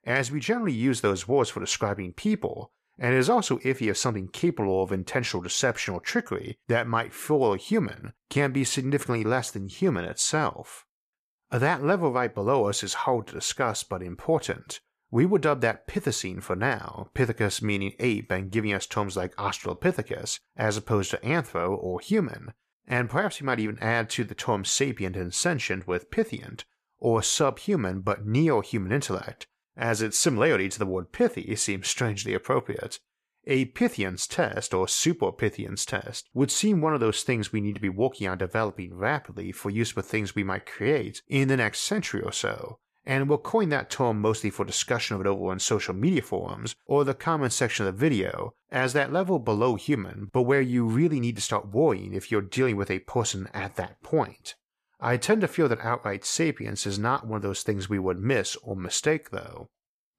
as we generally use those words for describing people, and it is also iffy if something capable of intentional deception or trickery that might fool a human can be significantly less than human itself. That level right below us is hard to discuss, but important. We would dub that Pithocene for now, Pythicus meaning ape and giving us terms like Australopithecus as opposed to Anthro or human, and perhaps we might even add to the term sapient and sentient with Pythiant, or subhuman but neo human intellect, as its similarity to the word Pithy seems strangely appropriate. A Pythian's test, or super-Pythian's test, would seem one of those things we need to be working on developing rapidly for use for things we might create in the next century or so and we'll coin that term mostly for discussion of it over on social media forums or the comments section of the video, as that level below human but where you really need to start worrying if you're dealing with a person at that point. I tend to feel that outright sapience is not one of those things we would miss or mistake though.